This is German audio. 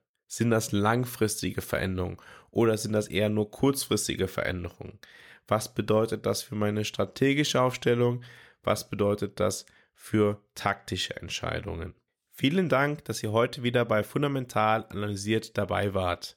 Sind das langfristige Veränderungen oder sind das eher nur kurzfristige Veränderungen? Was bedeutet das für meine strategische Aufstellung? Was bedeutet das für taktische Entscheidungen? Vielen Dank, dass ihr heute wieder bei Fundamental analysiert dabei wart.